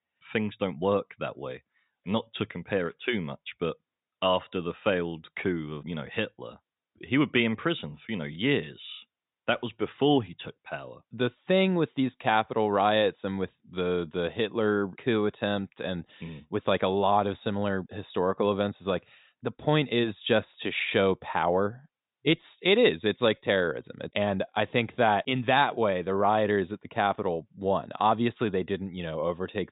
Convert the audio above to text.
Things don't work that way. Not to compare it too much, but after the failed coup of, you know, Hitler, he would be in prison for, you know, years that was before he took power the thing with these capital riots and with the, the hitler coup attempt and mm. with like a lot of similar historical events is like the point is just to show power it's it is it's like terrorism it, and i think that in that way the rioters at the Capitol won obviously they didn't you know